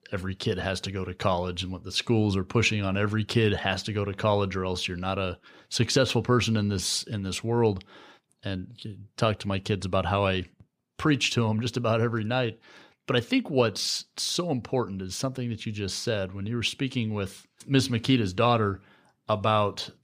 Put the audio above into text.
every kid has to go to college, and what the schools are pushing on every kid has to go to college or else you're not a successful person in this in this world, and talk to my kids about how I. Preach to them just about every night. But I think what's so important is something that you just said when you were speaking with Miss Makita's daughter about